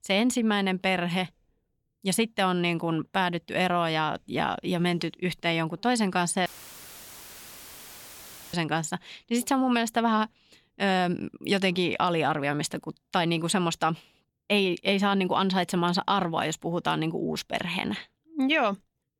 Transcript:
se ensimmäinen perhe ja sitten on niin kuin päädytty eroon ja, ja, ja menty yhteen jonkun toisen kanssa ja toisen kanssa, niin sitten se on mun mielestä vähän ö, jotenkin aliarvioimista kun, tai niin kuin semmoista, ei, ei saa niin ansaitsemaansa arvoa, jos puhutaan niin kuin uusperheenä. Joo.